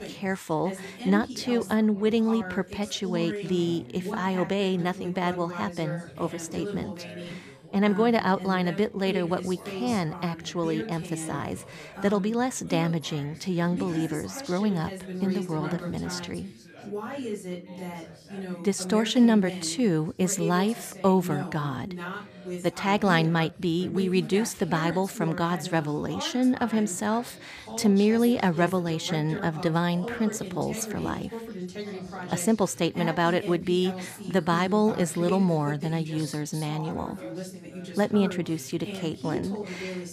careful not to unwittingly perpetuate the if I obey, nothing bad will happen overstatement. And I'm going to outline a bit later what we can actually emphasize that'll be less damaging to young believers growing up in the world of ministry. Distortion number two is life over God. The tagline might be We reduce the Bible from God's revelation of Himself to merely a revelation of divine principles for life. A simple statement about it would be The Bible is little more than a user's manual. Let me introduce you to Caitlin.